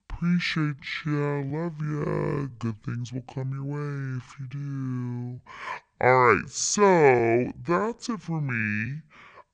you, love you. Good things will come your way if you do. All right, so that's it for me.